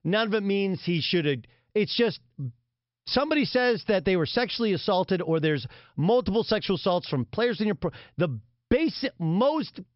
None of it means he should have. It's just somebody says that they were sexually assaulted or there's multiple sexual assaults from players in your. The basic, most